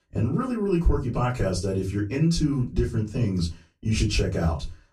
and really really quirky podcast that if you're into different things you should check out